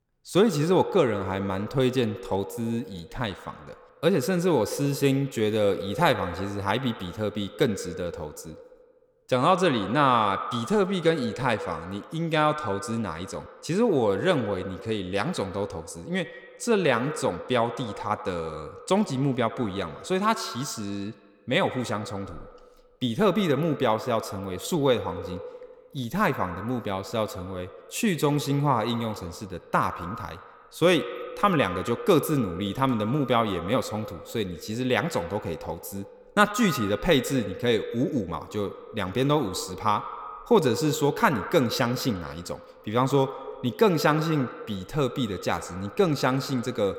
所以其实我个人还蛮推荐投资以太坊的。而且甚至我私心觉得，以太坊其实还比比特币更值得投资。讲到这里，那比特币跟以太坊，你应该要投资哪一种？其实我认为你可以两种都投资，因为这两种标的它的终极目标不一样嘛，所以它其实。没有互相冲突。比特币的目标是要成为数位黄金，以太坊的目标是要成为去中心化应用城市的大平台。所以他们两个就各自努力，他们的目标也没有冲突。所以你其实两种都可以投资。那具体的配置，你可以五五嘛，就两边都五十趴，或者是说看你更相信哪一种。比方说你更相信比特币的价值，你更相信这个